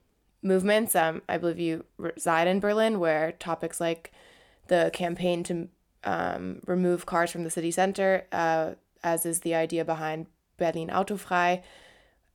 movements um i believe you reside in berlin where topics like the campaign to um, remove cars from the city center uh, as is the idea behind berlin autofrei